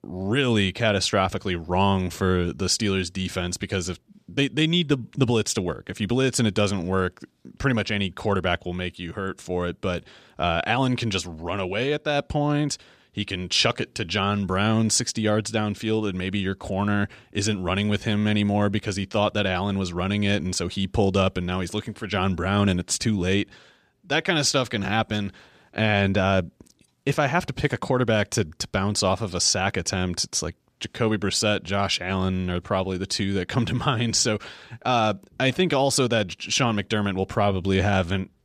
really catastrophically wrong for the steelers defense because if they they need the, the blitz to work. If you blitz and it doesn't work, pretty much any quarterback will make you hurt for it, but uh Allen can just run away at that point. He can chuck it to John Brown sixty yards downfield and maybe your corner isn't running with him anymore because he thought that Allen was running it and so he pulled up and now he's looking for John Brown and it's too late. That kind of stuff can happen. And uh if I have to pick a quarterback to to bounce off of a sack attempt, it's like Jacoby Brissett, Josh Allen are probably the two that come to mind. So, uh, I think also that Sean McDermott will probably have an